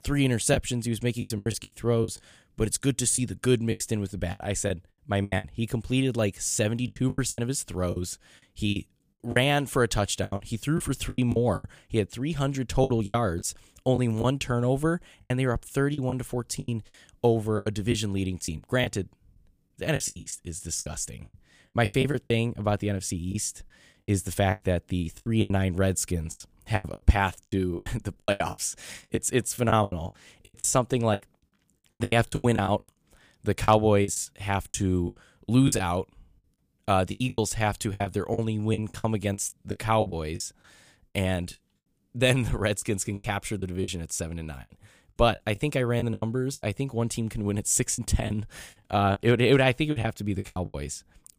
three interceptions. He was making some risky throws, but it's good to see the good mixed in with the bad. I said, my man, he completed like seventy two percent of his throws. He ran for a touchdown. He threw for three more. He had three hundred total yards, only one turnover, and they were up thirty one to fourteen over a division leading team. Granted, the NFC East is disgusting. My favorite thing about the NFC East is the fact that the three and nine Redskins have a path to the playoffs. it's It's phenomenal. It's something like they have to win out, the Cowboys have to lose out. Uh, the Eagles have to have their only win come against the Cowboys and then the Redskins can capture the division at seven and nine. But I think I ran the numbers. I think one team can win at six and 10. Uh, it would, it would, I think it would have to be the Cowboys